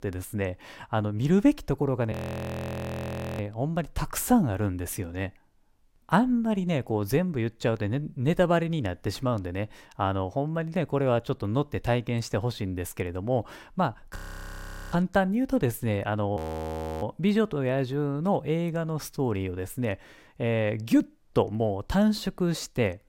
てですね、あの見るべきところがね、ほんまにたくさんあるんですよね。あんまりね、こう全部言っちゃうとね、ネタバレになってしまうんでね、あのほんまにね、これはちょっと乗って体験してほしいんですけれども、まあ、簡単に言うとですね、あの美女と野獣の映画のストーリーをですね、ぎゅっともう短縮して